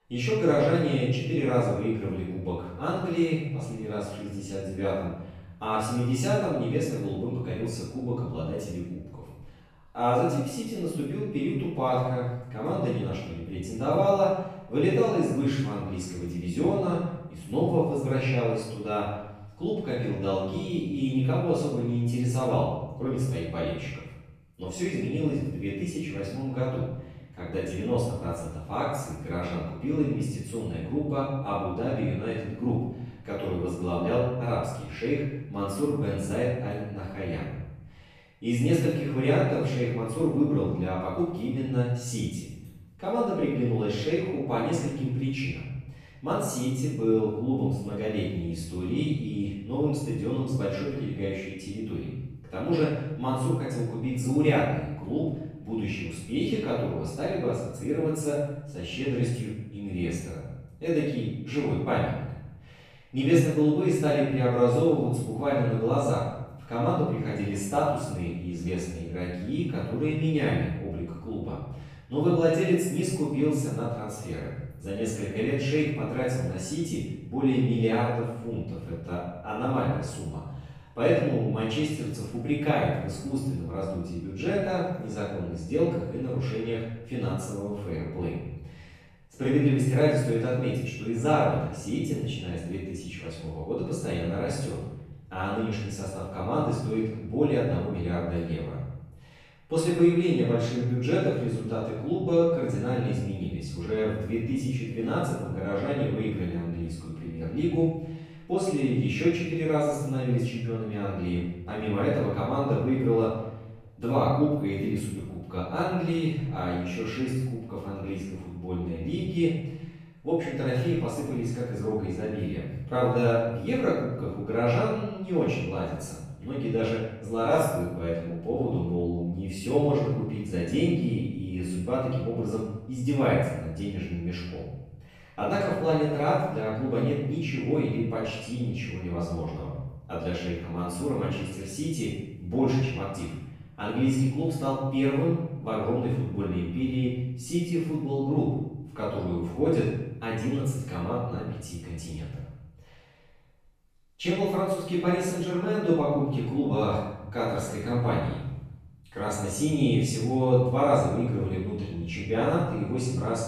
еще горожане четыре раза выигрывали Кубок Англии, последний раз в 69-м, а в 70-м небесно-голубым покорился Кубок обладателей Кубков. А затем в Сити наступил период упадка. Команда ни на что не претендовала, вылетала из высшего английского дивизиона и снова возвращалась туда. Клуб копил долги и никого особо не интересовал, кроме своих болельщиков. Но все изменилось в 2008 году, когда 90% акций граждан купила инвестиционная группа Abu Dhabi United Group, которую возглавлял арабский шейх Мансур бен Зайд аль-Нахаян. Из нескольких вариантов шейх Мансур выбрал для покупки именно Сити. Команда приглянулась шейху по нескольким причинам. Мансити Сити был клубом с многолетней историей и новым стадионом с большой прилегающей территорией. К тому же Мансур хотел купить заурядный клуб, будущие успехи которого стали бы ассоциироваться со щедростью инвестора. Эдакий живой памятник. Небесно-голубые стали преобразовываться буквально на глазах. В команду приходили статусные и известные игроки, которые меняли облик клуба. Новый владелец не скупился на трансферы. За несколько лет шейх потратил на Сити более миллиардов фунтов это аномальная сумма. Поэтому манчестерцев упрекают в искусственном раздутии бюджета, незаконных сделках и нарушениях финансового фейерплей. Справедливости ради стоит отметить, что и заработок Сити, начиная с 2008 года, постоянно растет, а нынешний состав команды стоит более 1 миллиарда евро. После появления больших бюджетов результаты клуба кардинально изменились. Уже в 2012-м горожане выиграли английскую премьер-лигу, После еще четыре раза становились чемпионами Англии. Помимо этого команда выиграла два кубка и три суперкубка Англии, а еще шесть кубков английской футбольной лиги. В общем, трофеи посыпались как из рога изобилия. Правда, в Еврокубках у горожан не очень ладится. Многие даже злорадствуют по этому поводу, мол, не все можно купить за деньги, и судьба таким образом издевается над денежным мешком. Однако в плане трат для клуба нет ничего или почти ничего невозможного. А для шейха Мансура Манчестер Сити больше, чем актив. Английский клуб стал первым в огромной футбольной империи Сити Футбол Групп, в которую входят 11 команд на пяти континентах. Чем был французский Парис Сен-Жермен до покупки клуба катарской компании? Красно-синие всего два раза выигрывали внутренний чемпионат и восемь раз